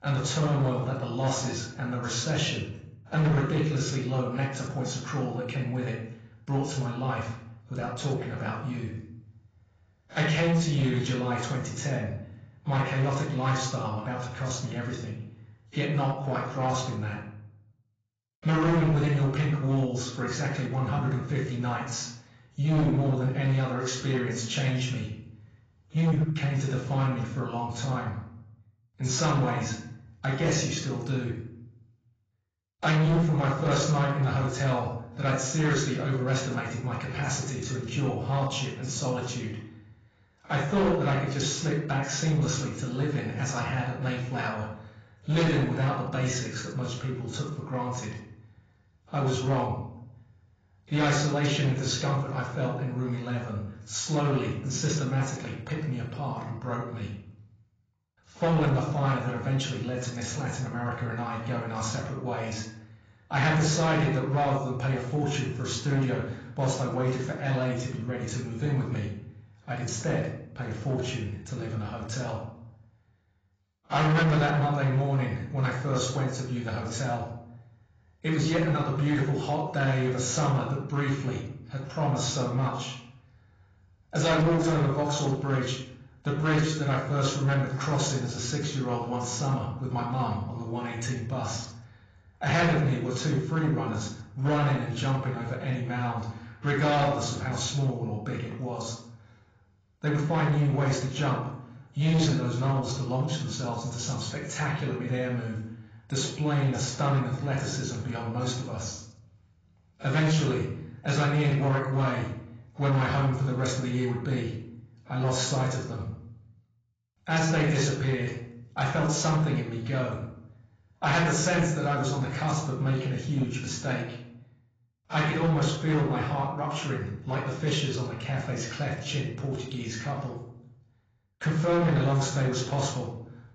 and the turmoil that the losses and the recession and the ridiculously low nectar points of crawl that came with it brought to my life without talking about you. I came to you in July 2010. My chaotic lifestyle about to cost me everything, yet not quite grasping that. Marooned within your pink walls for exactly 150 nights, you more than any other experience changed me. You came to define me for a long time. In some ways, I guess you still do. I knew from my first night in the hotel that I'd seriously overestimated my capacity to endure hardship and solitude i thought that i could just slip back seamlessly to living as i had at mayflower living without the basics that most people took for granted i was wrong the isolation and discomfort i felt in room 11 slowly and systematically picked me apart and broke me following the fire that eventually led to miss latin america and i go in our separate ways i had decided that rather than pay a fortune for a studio whilst i waited for la to be ready to move in with me i'd instead Pay a fortune to live in a hotel. I remember that Monday morning when I first went to view the hotel. It was yet another beautiful hot day of a summer that briefly had promised so much. As I walked over Vauxhall Bridge, the bridge that I first remembered crossing as a six year old one summer with my mum on the 118 bus, ahead of me were two free runners running and jumping over any mound, regardless of how small or big it was. They would find new ways to jump, using those knolls to launch themselves into some spectacular mid air move, displaying a stunning athleticism beyond most of us. Eventually, as I neared Warwick Way, where my home for the rest of the year would be, I lost sight of them. As they disappeared, I felt something in me go. I had the sense that I was on the cusp of making a huge mistake. I could almost feel my heart rupturing like the fishes on the cafe's cleft-chin Portuguese couple. Confirming a long stay was possible,